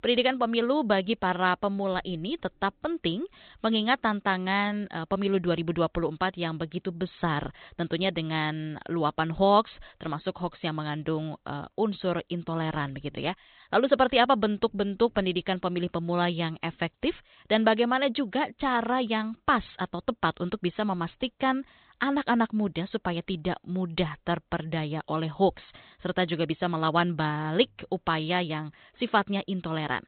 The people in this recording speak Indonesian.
pendidikan pemilu bagi para pemula ini tetap penting mengingat tantangan pemilu 2024 yang begitu besar. Tentunya dengan luapan hoax, termasuk hoax yang mengandung unsur intoleran. begitu ya. Lalu seperti apa bentuk-bentuk pendidikan pemilih pemula yang efektif dan bagaimana juga cara yang pas atau tepat untuk bisa memastikan anak-anak muda supaya tidak mudah terperdaya oleh hoax, serta juga bisa melawan balik upaya yang sifatnya intoleran.